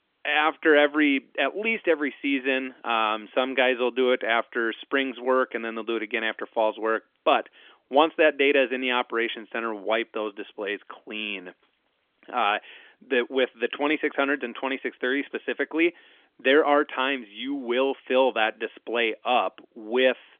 after every at least every season, um, some guys will do it after spring's work, and then they'll do it again after fall's work. But once that data is in the operation center, wipe those displays clean uh that with the 2600s and 2630s specifically there are times you will fill that display up with